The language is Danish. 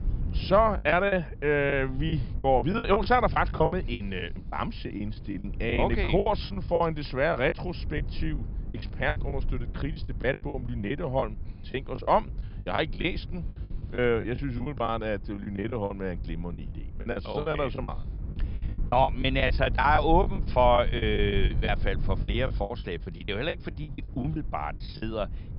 så er det, øh, vi går videre. Jo, så er der faktisk kommet en øh, bamseindstilling af en okay. Korsen for en desværre retrospektiv ekspertunderstøttet kritisk debatbog om Lynetteholm tænker Tænk os om. Jeg har ikke læst den. Øh, jeg synes umiddelbart, at Lynetteholm er en glimrende idé. Men altså, okay. sådan er der så meget. Nå, men altså, der er åben for øh, i hvert fald for flere forslag, fordi det er jo heller ikke, fordi vi umiddelbart sidder